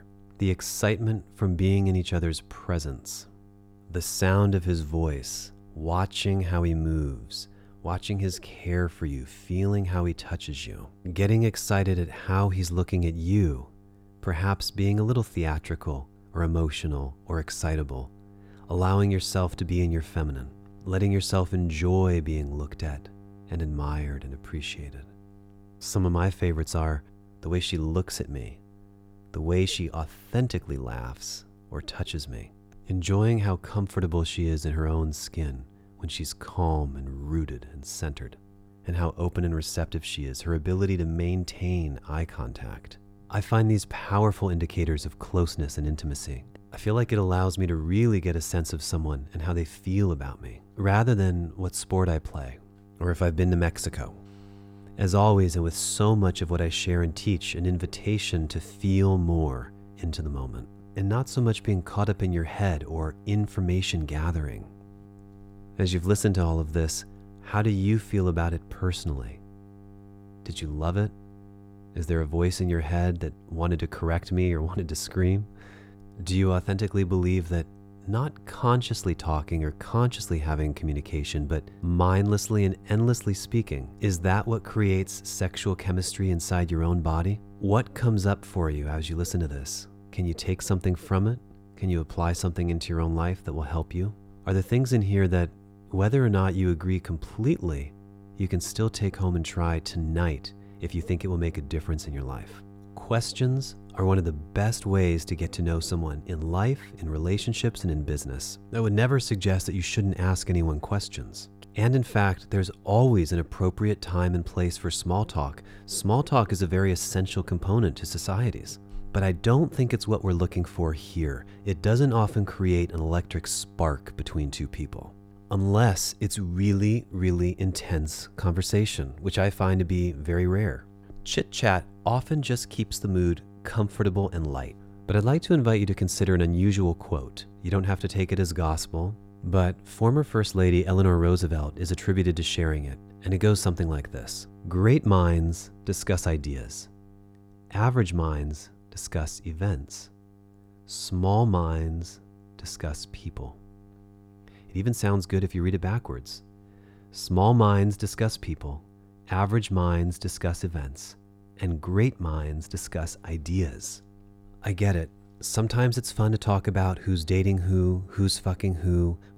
The excitement from being in each other's presence. The sound of his voice, watching how he moves, watching his care for you, feeling how he touches you. Getting excited at how he's looking at you, perhaps being a little theatrical or emotional or excitable. Allowing yourself to be in your feminine, letting yourself enjoy being looked at and admired and appreciated. Some of my favorites are the way she looks at me, the way she authentically laughs or touches me, enjoying how comfortable she is in her own skin when she's calm and rooted and centered, and how open and receptive she is, her ability to maintain eye contact. I find these powerful indicators of closeness and intimacy. I feel like it allows me to really get a sense of someone and how they feel about me rather than what sport I play or if I've been to Mexico. As always, and with so much of what I share and teach, an invitation to feel more into the moment and not so much being caught up in your head or information gathering. As you've listened to all of this, how do you feel about it personally? Did you love it? Is there a voice in your head that wanted to correct me or wanted to scream? Do you authentically believe that? Not consciously talking or consciously having communication, but mindlessly and endlessly speaking. Is that what creates sexual chemistry inside your own body? What comes up for you as you listen to this? Can you take something from it? Can you apply something into your own life that will help you? Are there things in here that, whether or not you agree completely, you can still take home and try tonight if you think it will make a difference in your life? Questions? Are one of the best ways to get to know someone in life, in relationships, and in business. I would never suggest that you shouldn't ask anyone questions. And in fact, there's always an appropriate time and place for small talk. Small talk is a very essential component to societies. But I don't think it's what we're looking for here. It doesn't often create an electric spark between two people, unless it's really, really intense conversation, which I find to be very rare. Chit chat often just keeps the mood. Comfortable and light. But I'd like to invite you to consider an unusual quote. You don't have to take it as gospel, but former First Lady Eleanor Roosevelt is attributed to sharing it, and it goes something like this Great minds discuss ideas, average minds discuss events, small minds discuss people. It even sounds good if you read it backwards Small minds discuss people, average minds discuss events and great minds discuss ideas i get it sometimes it's fun to talk about who's dating who who's fucking who